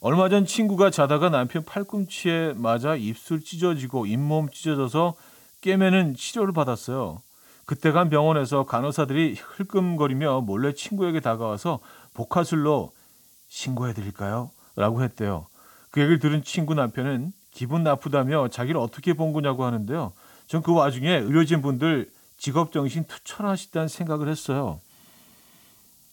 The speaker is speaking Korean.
얼마 전 친구가 자다가 남편 팔꿈치에 맞아 입술 찢어지고 잇몸 찢어져서 깨매는 치료를 받았어요. 그때 간 병원에서 간호사들이 흘끔거리며 몰래 친구에게 다가와서 복화술로 신고해드릴까요? 라고 했대요. 그 얘기를 들은 친구 남편은 기분 나쁘다며 자기를 어떻게 본 거냐고 하는데요. 전그 와중에 의료진 분들 직업정신 투철하시다는 생각을 했어요.